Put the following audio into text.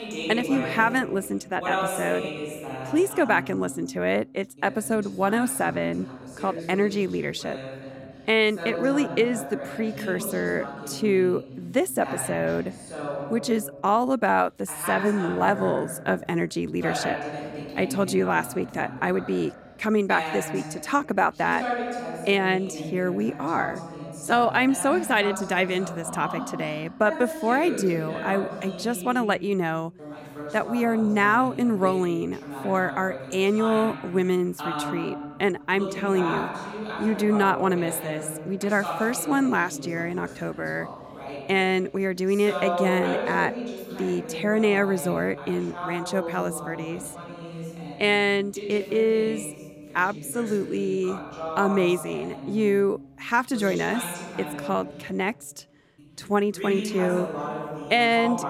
and if you haven't listened to that episode please go back and listen to it it's episode 107 called energy leadership and it really is the precursor to this episode which is all about the seven levels of energy leadership i told you last week that i would be coming back this week to talk about that and here we are so i'm so excited to dive into this topic today but before i do i, I just want to let you know that we are now enrolling for our annual women's retreat and i'm telling you you do not want to miss this we did our first one last year in october and we are doing it again at the terranea resort in rancho palos verdes and it is absolutely amazing. You have to join us. It's called Connect 2022. And